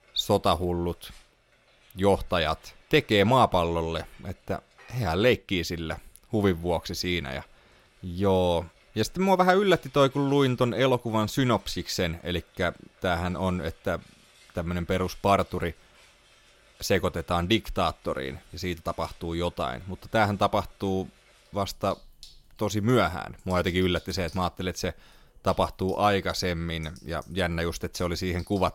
sotahullut johtajat tekee maapallolle, että hehän leikkii sillä huvin vuoksi siinä. Ja, joo. ja sitten mua vähän yllätti toi, kun luin ton elokuvan synopsiksen, eli tämähän on, että tämmöinen perusparturi sekoitetaan diktaattoriin ja siitä tapahtuu jotain, mutta tämähän tapahtuu vasta tosi myöhään. Mua jotenkin yllätti se, että mä ajattelin, että se tapahtuu aikaisemmin, ja jännä just, että se oli siihen